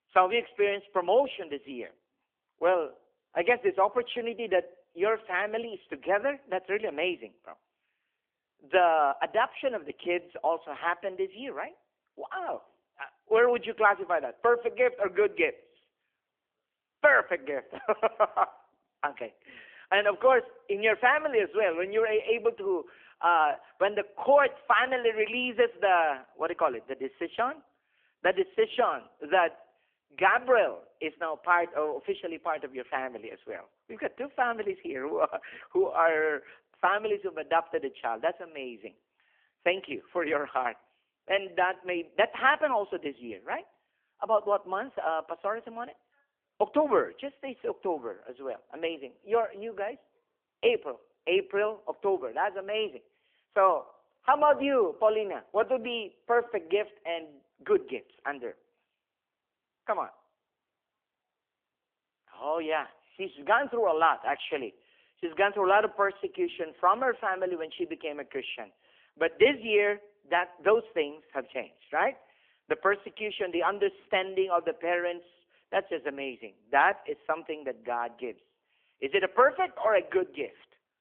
so we experienced promotion this year well i guess this opportunity that your family is together that's really amazing bro the adoption of the kids also happened this year right wow where would you classify that perfect gift or good gifts perfect gift okay and of course in your family as well when you're able to uh, when the court finally releases the what do you call it the decision the decision that gabriel is now part of, officially part of your family as well We've got two families here who are, who are families who've adopted a child. That's amazing. Thank you for your heart. And that may that happened also this year, right? About what month? Uh Pasarasy Monday? October. Just it's October as well. Amazing. Your you guys? April. April. October. That's amazing. So how about you, Paulina? What would be perfect gift and good gifts under? Come on. Oh yeah she's gone through a lot actually she's gone through a lot of persecution from her family when she became a christian but this year that those things have changed right the persecution the understanding of the parents that's just amazing that is something that god gives is it a perfect or a good gift